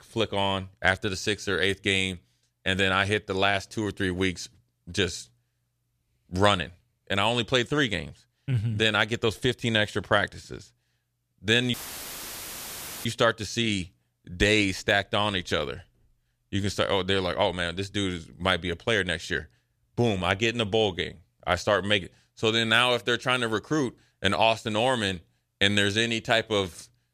flick on after the sixth or eighth game. And then I hit the last two or three weeks just running. And I only played three games. Mm -hmm. Then I get those 15 extra practices. Then you start to see days stacked on each other. You can start. Oh, they're like, oh man, this dude might be a player next year. Boom! I get in the bowl game. I start making. So then now, if they're trying to recruit an Austin Orman, and there's any type of